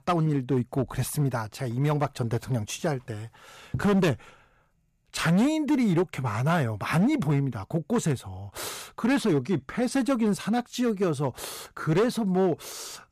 온 일도 있고 그랬 습니다 제가 이명박 전 대통령 취재할 때 그런데 장애인들이 이렇게 많아요 많이 보입니다 곳곳에서 그래서 여기 폐쇄적인 산악 지역이어서 그래서